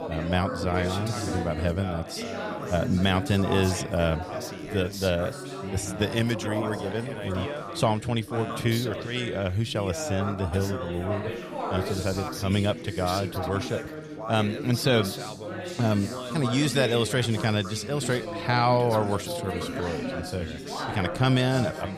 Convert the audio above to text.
uh, Mount Zion. As we think about heaven, that's uh, mountain is uh, the, the the the imagery we're given. You know, Psalm twenty four two or three: uh, "Who shall ascend the hill of the Lord?" Um, so this idea of coming up to God to worship, um, and so. Um, Kind of use that illustration to kind of just illustrate how our worship service flows. And so we kind of come in uh,